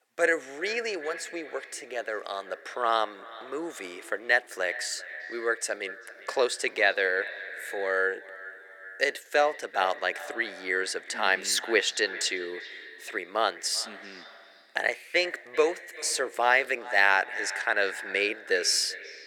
But it really, once we worked together on the prom movie for Netflix, we worked, I mean, close together for. It felt about like three years of time mm-hmm. squished into three months, mm-hmm. and I think both surviving that has kind of made this